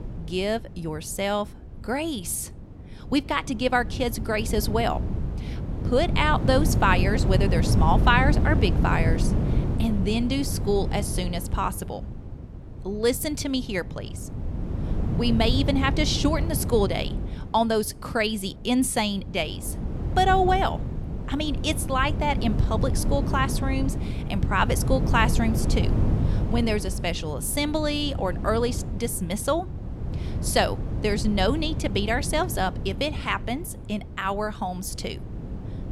give yourself grace. We've got to give our kids grace as well. Put out those fires, whether they're small fires or big fires, and then do school as soon as possible. Listen to me here, please. We may even have to shorten the school day on those crazy, insane days. But oh well, I mean, it's like that in public school classrooms and private school classrooms too, when there's a special assembly or an early dismissal. So there's no need to beat ourselves up if it happens in our homes too.